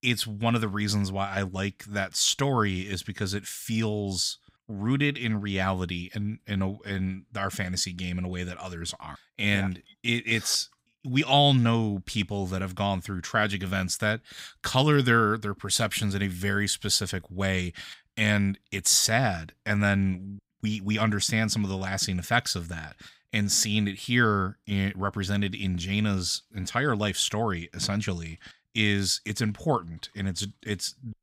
it's one of the reasons why I like that story is because it feels rooted in reality and in in our fantasy game in a way that others aren't. And yeah. it, it's we all know people that have gone through tragic events that color their their perceptions in a very specific way, and it's sad. And then we we understand some of the lasting effects of that. And seeing it here it represented in Jaina's entire life story, essentially, is it's important and it's it's